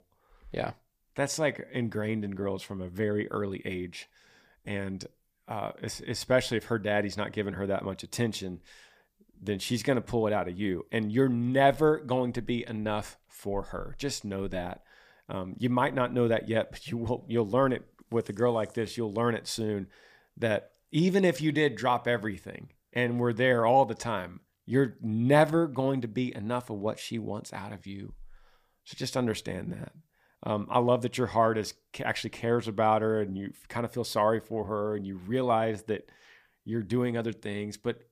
Yeah, that's like ingrained in girls from a very early age, and uh, especially if her daddy's not giving her that much attention, then she's going to pull it out of you, and you're never going to be enough for her. Just know that um, you might not know that yet, but you will. You'll learn it with a girl like this. You'll learn it soon. That even if you did drop everything and we're there all the time you're never going to be enough of what she wants out of you so just understand that um, i love that your heart is actually cares about her and you kind of feel sorry for her and you realize that you're doing other things but